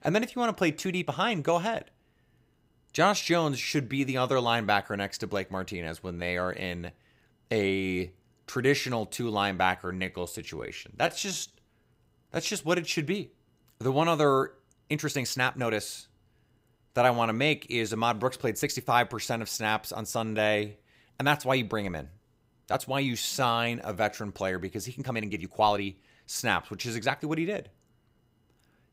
And then if you want to play too deep behind, go ahead. Josh Jones should be the other linebacker next to Blake Martinez when they are in a traditional two-linebacker nickel situation. That's just that's just what it should be. The one other interesting snap notice that I want to make is Ahmad Brooks played 65% of snaps on Sunday. And that's why you bring him in. That's why you sign a veteran player because he can come in and give you quality snaps, which is exactly what he did.